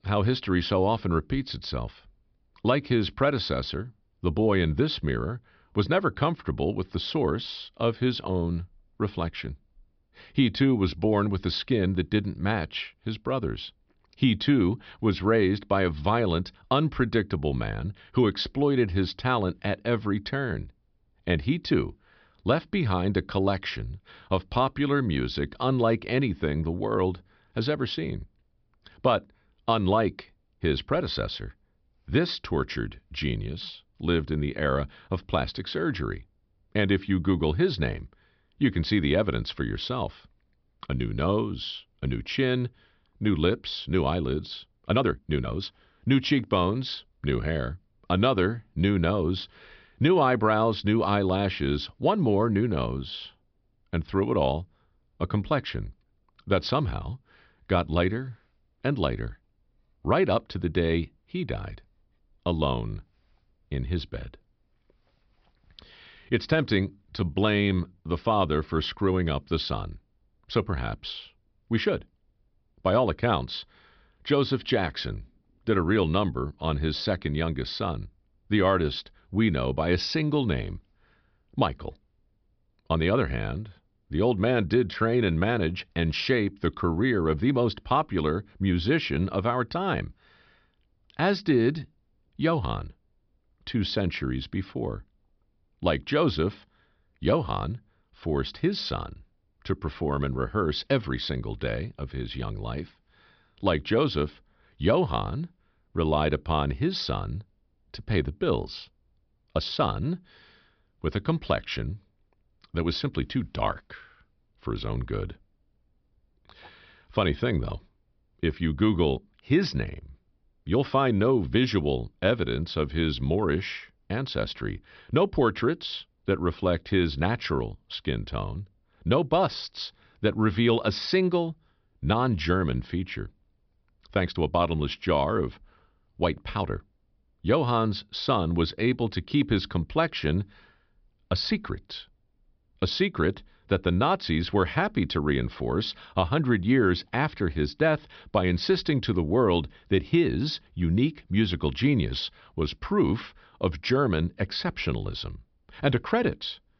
how history so often repeats itself like his predecessor the boy in this mirror was never comfortable with the source of his own reflection he too was born with a skin that didn't match his brother's. He too was raised by a violent, unpredictable man who exploited his talent at every turn. And he too left behind a collection of popular music unlike anything the world has ever seen. But unlike his predecessor, this tortured genius lived in the era of plastic surgery. And if you Google his name, you can see the evidence for yourself. A new nose, a new chin, new lips, new eyelids, another new nose, new cheekbones, new hair, another new nose, new eyebrows, new eyelashes, one more new nose, and through it all, a complexion that somehow got lighter and lighter, right up to the day he died, alone in his bed. It's tempting to blame the father for screwing up the son, so perhaps we should. By all accounts, Joseph Jackson did a real number on his second youngest son, the artist we know by a single name, Michael. On the other hand, the old man did train and manage and shape the career of the most popular musician of our time, as did Johann two centuries before. Like Joseph, Johann forced his son to perform and rehearse every single day of his young life. Like Joseph, Johann relied upon his son to pay the bills, a son with a complexion that was simply too dark for his own good. Funny thing, though, if you Google his name, you'll find no visual evidence of his Moorish. Ancestry, no portraits that reflect his natural skin tone, no busts that reveal a single non German feature. Thanks to a bottomless jar of white powder, Johann's son was able to keep his complexion a secret. A secret that the Nazis were happy to reinforce a hundred years after his death by insisting to the world that his unique musical genius was proof of German exceptionalism and a credit